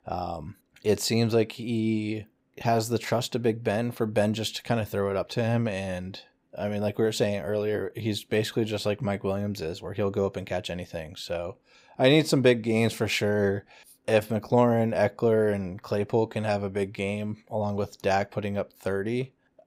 Um, it seems like he has the trust of Big Ben for Ben just to kind of throw it up to him. And I mean, like we were saying earlier, he's basically just like Mike Williams is, where he'll go up and catch anything. So I need some big games for sure. If McLaurin, Eckler, and Claypool can have a big game along with Dak putting up 30